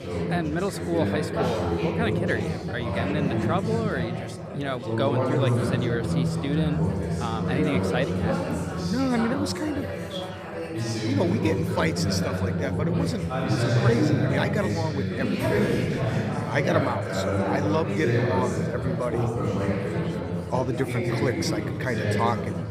And middle school, high school, what kind of kid are you? Are you getting into trouble or are you just, you know, going through like you said you were a C student? Uh, anything exciting happen? No, I mean, it was kind of, you know, we get in fights and stuff like that, but it wasn't, it wasn't crazy. I mean, I got along with everybody. You know, I got a mouth, so I loved getting along with everybody. Uh, all the different cliques, I could kind of talk and,